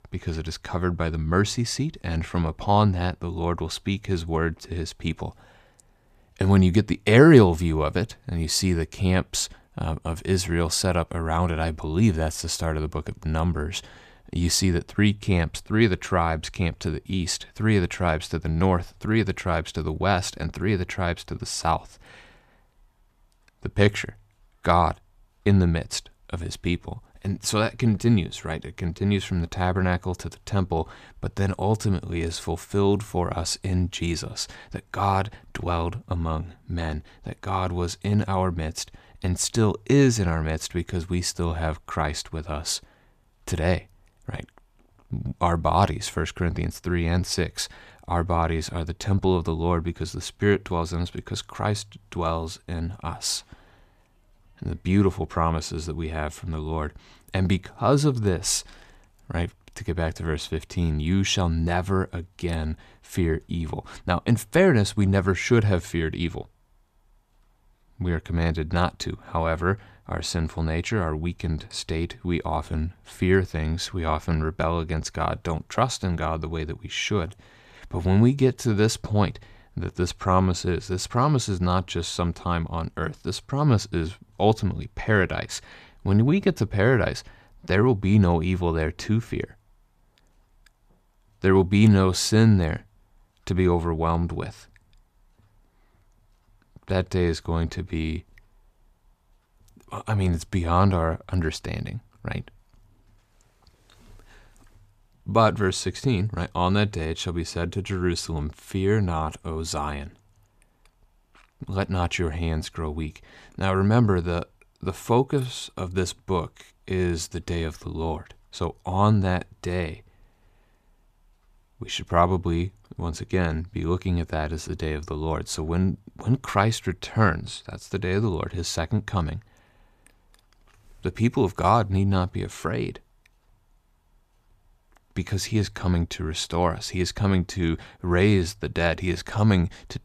because it is covered by the mercy seat, and from upon that the Lord will speak his word to his people. And when you get the aerial view of it, and you see the camps uh, of Israel set up around it, I believe that's the start of the book of Numbers. You see that three camps, three of the tribes camp to the east, three of the tribes to the north, three of the tribes to the west, and three of the tribes to the south. The picture God in the midst of his people. And so that continues, right? It continues from the tabernacle to the temple, but then ultimately is fulfilled for us in Jesus that God dwelled among men, that God was in our midst, and still is in our midst because we still have Christ with us today, right? Our bodies, 1 Corinthians 3 and 6, our bodies are the temple of the Lord because the Spirit dwells in us, because Christ dwells in us. And the beautiful promises that we have from the Lord and because of this right to get back to verse 15 you shall never again fear evil now in fairness we never should have feared evil we are commanded not to however our sinful nature our weakened state we often fear things we often rebel against god don't trust in god the way that we should but when we get to this point that this promise is this promise is not just some time on earth this promise is ultimately paradise when we get to paradise, there will be no evil there to fear. There will be no sin there to be overwhelmed with. That day is going to be, I mean, it's beyond our understanding, right? But, verse 16, right? On that day it shall be said to Jerusalem, Fear not, O Zion. Let not your hands grow weak. Now, remember the. The focus of this book is the day of the Lord. So, on that day, we should probably, once again, be looking at that as the day of the Lord. So, when, when Christ returns, that's the day of the Lord, his second coming, the people of God need not be afraid because he is coming to restore us he is coming to raise the dead he is coming to